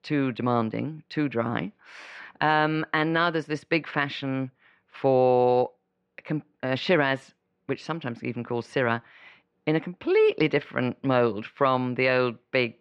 too demanding, too dry. Um, and now there's this big fashion for uh, Shiraz, which sometimes even calls Syrah, in a completely different mould from the old big